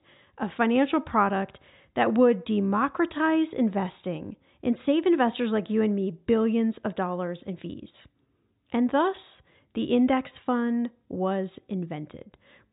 a financial product that would democratize investing and save investors like you and me billions of dollars in fees. And thus, the index fund was invented.